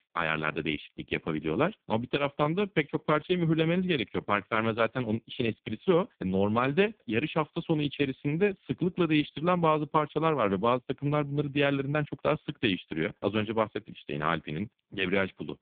ayarlarda değişiklik yapabiliyorlar. Ama bir taraftan da pek çok parçayı mühürlemeniz gerekiyor. Park verme zaten onun işin esprisi o. normalde yarış hafta sonu içerisinde sıklıkla değiştirilen bazı parçalar var. Ve bazı takımlar bunları diğerlerinden çok daha sık değiştiriyor. Az önce bahsettik işte yine Alpi'nin. Gebreyaj pulu